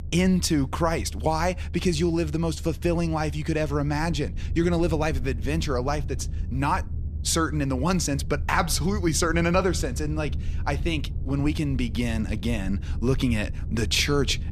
into Christ. Why? Because you'll live the most fulfilling life you could ever imagine. You're going to live a life of adventure, a life that's not certain in the one sense, but absolutely certain in another sense. And like I think when we can begin again looking at the church